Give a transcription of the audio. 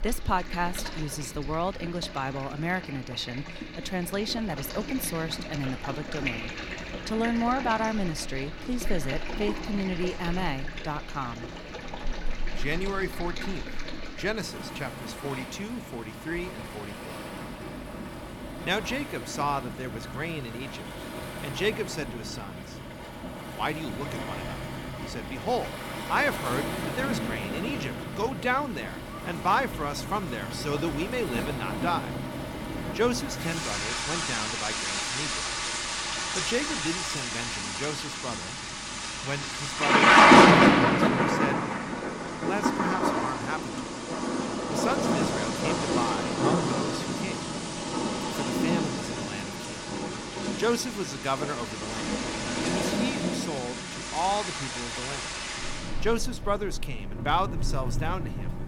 This podcast uses the World English Bible American Edition, a translation that is open sourced and in the public domain. To learn more about our ministry, please visit faithcommunityma.com. January 14th, Genesis chapters 42, 43, and 44. Now Jacob saw that there was grain in Egypt. And Jacob said to his sons, "Why do you look at one another? He said, "Behold, I have heard that there is grain in Egypt. Go down there and buy for us from there so that we may live and not die." Joseph's 10 brothers went down to buy grain from Egypt. But Jacob didn't send Benjamin Joseph's brother when his brothers with his brothers for he said, "Lest perhaps harm happen to him." The sons of Israel came to buy among those who came for the famine was in the land of Canaan. Joseph was the governor over the land. It was he who sold to all the people of the land. Joseph's brothers came and bowed themselves down to him